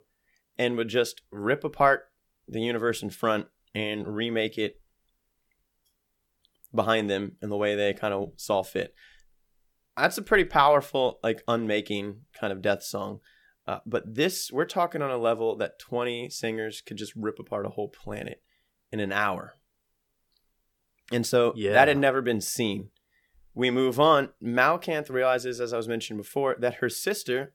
and would just rip apart the universe in front and remake it behind them in the way they kind of saw fit. That's a pretty powerful, like unmaking kind of death song, uh, but this we're talking on a level that twenty singers could just rip apart a whole planet in an hour, and so yeah. that had never been seen. We move on. Malkanth realizes, as I was mentioned before, that her sister,